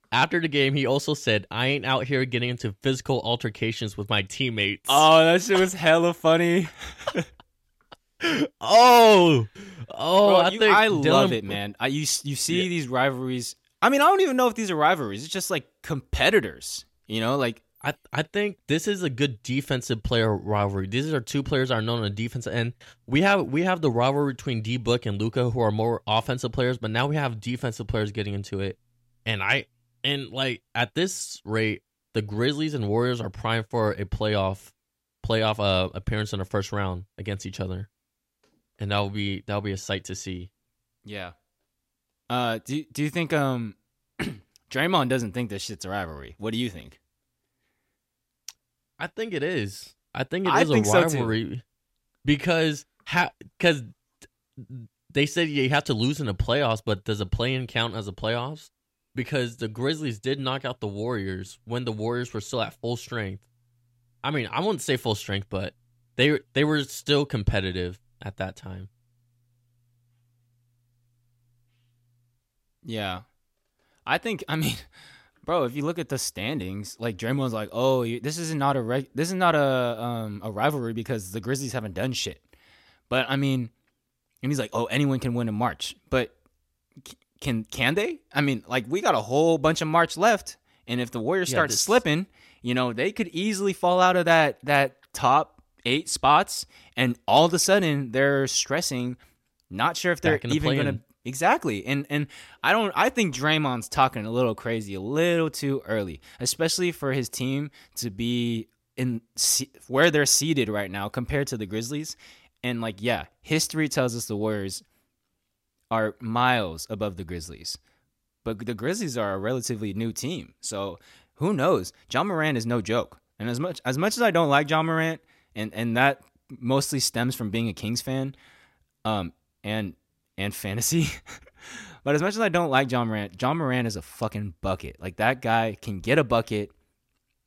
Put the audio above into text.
after the game he also said, "I ain't out here getting into physical altercations with my teammates." Oh, that shit was hella funny. oh, oh, Bro, I, you, think I love Bro- it, man. I, you you see yeah. these rivalries? I mean, I don't even know if these are rivalries. It's just like competitors, you know, like. I, th- I think this is a good defensive player rivalry. These are two players that are known on defense defensive end. we have we have the rivalry between D Book and Luca, who are more offensive players but now we have defensive players getting into it and I and like at this rate the Grizzlies and Warriors are primed for a playoff playoff uh, appearance in the first round against each other. And that'll be that'll be a sight to see. Yeah. Uh do do you think um Draymond doesn't think this shit's a rivalry? What do you think? I think it is. I think it I is think a rivalry. So because ha- cause they said you have to lose in a playoffs, but does a play-in count as a playoffs? Because the Grizzlies did knock out the Warriors when the Warriors were still at full strength. I mean, I wouldn't say full strength, but they they were still competitive at that time. Yeah. I think, I mean... Bro, if you look at the standings, like Draymond's like, "Oh, you, this is not a this is not a um a rivalry because the Grizzlies haven't done shit." But I mean, and he's like, "Oh, anyone can win in March." But can can they? I mean, like we got a whole bunch of March left, and if the Warriors yeah, start this, slipping, you know, they could easily fall out of that that top 8 spots and all of a sudden they're stressing, not sure if they're the even going to Exactly. And and I don't I think Draymond's talking a little crazy a little too early, especially for his team to be in where they're seated right now compared to the Grizzlies. And like yeah, history tells us the Warriors are miles above the Grizzlies. But the Grizzlies are a relatively new team. So, who knows? John Morant is no joke. And as much as much as I don't like John Morant and and that mostly stems from being a Kings fan, um and and fantasy, but as much as I don't like John Moran, John Moran is a fucking bucket. Like that guy can get a bucket